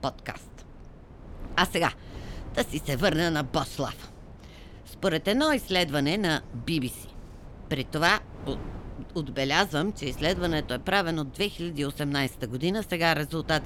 подкаст. А сега, да си се върна на Бослав. Според едно изследване на BBC, при това отбелязвам, че изследването е правено от 2018 година. Сега